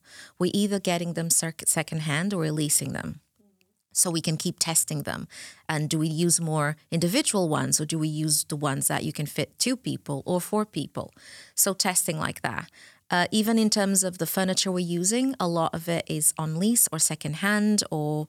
We're either getting them circ- second hand or leasing them mm-hmm. so we can keep testing them and do we use more individual ones or do we use the ones that you can fit two people or four people? So testing like that. Uh, even in terms of the furniture we're using, a lot of it is on lease or second hand or